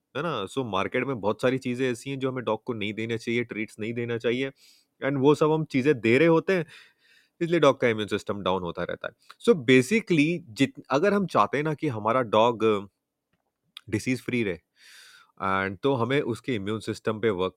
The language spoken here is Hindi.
है ना सो so, मार्केट में बहुत सारी चीज़ें ऐसी हैं जो हमें डॉग को नहीं देना चाहिए ट्रीट्स नहीं देना चाहिए एंड वो सब हम चीज़ें दे रहे होते हैं इसलिए डॉग का इम्यून सिस्टम डाउन होता रहता है सो बेसिकली जित अगर हम चाहते हैं ना कि हमारा डॉग डिसीज़ फ्री रहे एंड तो हमें उसके इम्यून सिस्टम पे वर्क